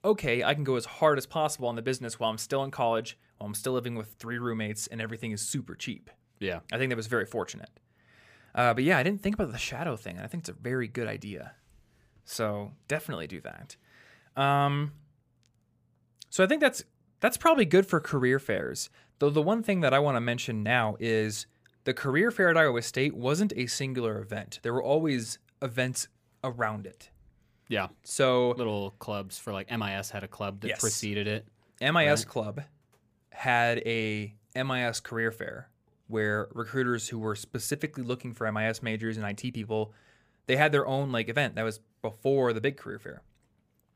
Okay. I can go as hard as possible on the business while I'm still in college, while I'm still living with three roommates, and everything is super cheap. Yeah. I think that was very fortunate. Uh, but yeah, I didn't think about the shadow thing, and I think it's a very good idea. So definitely do that. Um, so I think that's that's probably good for career fairs. Though the one thing that I want to mention now is the career fair at Iowa State wasn't a singular event. There were always events around it. Yeah. So little clubs for like MIS had a club that yes. preceded it. MIS right? club had a MIS career fair where recruiters who were specifically looking for MIS majors and IT people, they had their own like event that was before the big career fair.